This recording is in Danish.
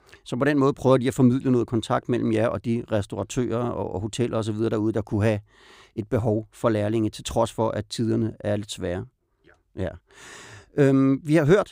Så på den måde prøver de at formidle noget kontakt mellem jer og de restauratører og-, og hoteller osv., derude, der kunne have et behov for lærlinge, til trods for, at tiderne er lidt svære. Ja. Ja. Øhm, vi har hørt